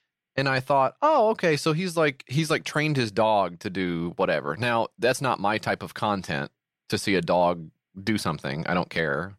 and i thought oh okay so he's like he's like trained his dog to do whatever now that's not my type of content to see a dog do something i don't care